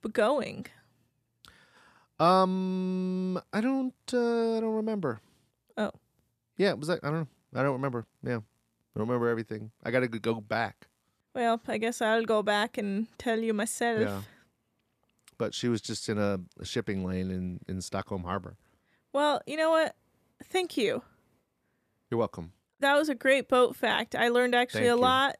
going um I don't uh I don't remember oh yeah it was that like, I don't know I don't remember yeah I don't remember everything I gotta go back well I guess I'll go back and tell you myself yeah. but she was just in a shipping lane in in Stockholm Harbor well you know what thank you you're welcome that was a great boat fact I learned actually thank a you. lot